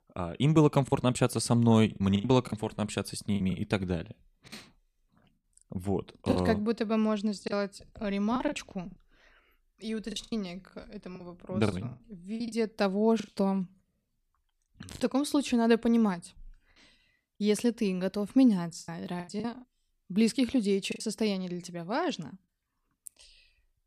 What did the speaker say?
им было комфортно общаться со мной, мне было комфортно общаться с ними и так далее. Вот. Тут как будто бы можно сделать ремарочку и уточнение к этому вопросу Давай. в виде того, что в таком случае надо понимать, если ты готов меняться ради близких людей, чье состояние для тебя важно,